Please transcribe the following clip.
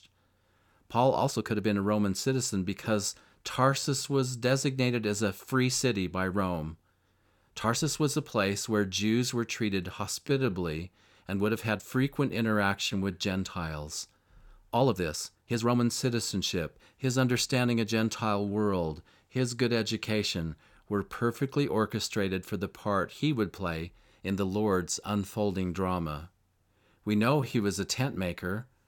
Paul also could have been a Roman citizen because Tarsus was designated as a free city by Rome tarsus was a place where jews were treated hospitably and would have had frequent interaction with gentiles. all of this his roman citizenship, his understanding a gentile world, his good education were perfectly orchestrated for the part he would play in the lord's unfolding drama. we know he was a tent maker,